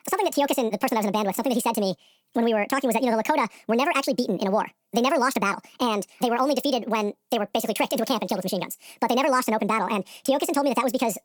something that Tiokasin, the person that I was in a band with, something that he said to me when we were talking was that, you know, the Lakota were never actually beaten in a war. They never lost a battle. And they were only defeated when they were basically tricked into a camp and killed with machine guns. But they never lost an open battle. And Teokasen told me that that was because